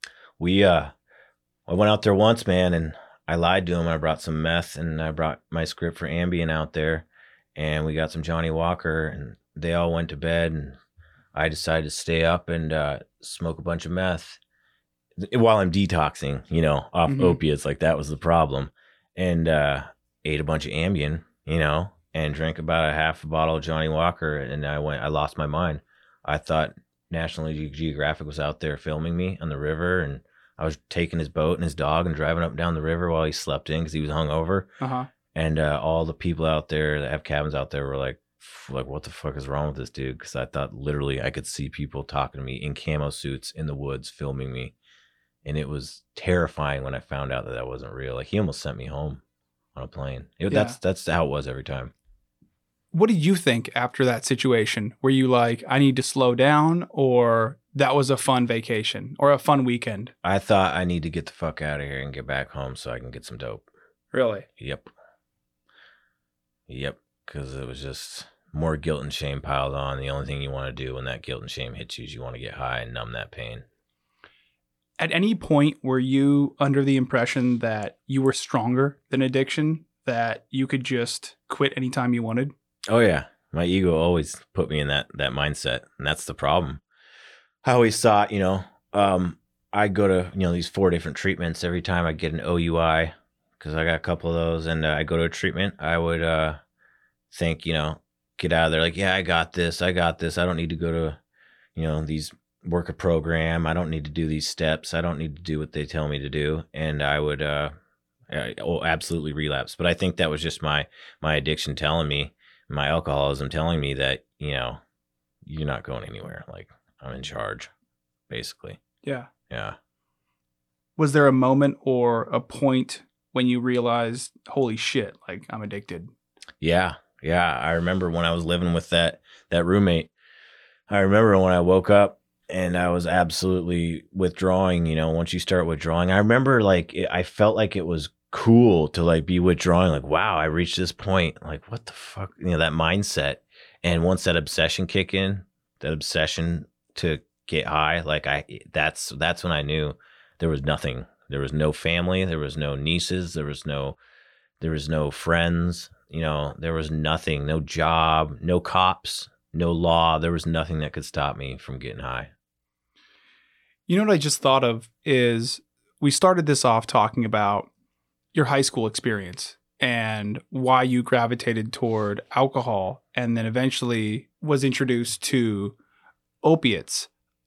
we uh I went out there once man and I lied to him I brought some meth and I brought my script for Ambien out there and we got some Johnny Walker and they all went to bed and I decided to stay up and uh smoke a bunch of meth while i'm detoxing you know off mm-hmm. opiates like that was the problem and uh ate a bunch of ambien you know and drank about a half a bottle of johnny walker and i went i lost my mind i thought national Ge- geographic was out there filming me on the river and i was taking his boat and his dog and driving up down the river while he slept in because he was hung over uh-huh. and uh all the people out there that have cabins out there were like like what the fuck is wrong with this dude because i thought literally i could see people talking to me in camo suits in the woods filming me and it was terrifying when I found out that that wasn't real. Like he almost sent me home on a plane. It, yeah. That's that's how it was every time. What do you think after that situation? Were you like, I need to slow down or that was a fun vacation or a fun weekend? I thought I need to get the fuck out of here and get back home so I can get some dope. Really? Yep. Yep. Cause it was just more guilt and shame piled on. The only thing you want to do when that guilt and shame hits you is you want to get high and numb that pain at any point were you under the impression that you were stronger than addiction that you could just quit anytime you wanted oh yeah my ego always put me in that that mindset and that's the problem i always thought you know um, i go to you know these four different treatments every time i get an oui because i got a couple of those and uh, i go to a treatment i would uh think you know get out of there like yeah i got this i got this i don't need to go to you know these work a program. I don't need to do these steps. I don't need to do what they tell me to do and I would uh I, oh, absolutely relapse. But I think that was just my my addiction telling me, my alcoholism telling me that, you know, you're not going anywhere. Like I'm in charge basically. Yeah. Yeah. Was there a moment or a point when you realized, "Holy shit, like I'm addicted." Yeah. Yeah, I remember when I was living with that that roommate. I remember when I woke up and I was absolutely withdrawing, you know, once you start withdrawing. I remember like it, I felt like it was cool to like be withdrawing like, wow, I reached this point. like what the fuck, you know that mindset. And once that obsession kick in, that obsession to get high, like I that's that's when I knew there was nothing. There was no family, there was no nieces, there was no, there was no friends, you know, there was nothing, no job, no cops. No law, there was nothing that could stop me from getting high. You know what I just thought of is we started this off talking about your high school experience and why you gravitated toward alcohol and then eventually was introduced to opiates.